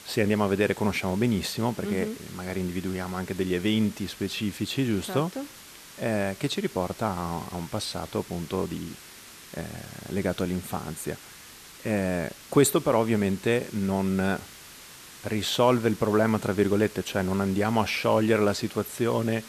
se andiamo a vedere, conosciamo benissimo, perché mm-hmm. magari individuiamo anche degli eventi specifici, giusto? Certo. Eh, che ci riporta a un passato appunto di, eh, legato all'infanzia. Eh, questo però, ovviamente, non. Risolve il problema, tra virgolette, cioè non andiamo a sciogliere la situazione